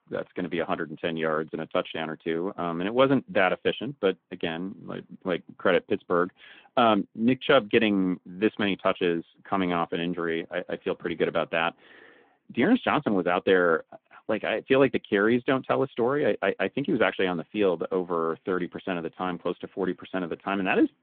that's gonna be 110 yards and a touchdown or two. Um, and it wasn't that efficient, but again, like like credit Pittsburgh. Um, Nick Chubb getting this many touches coming off an injury, I, I feel pretty good about that dearness Johnson was out there. Like I feel like the carries don't tell a story. I i, I think he was actually on the field over thirty percent of the time, close to forty percent of the time, and that is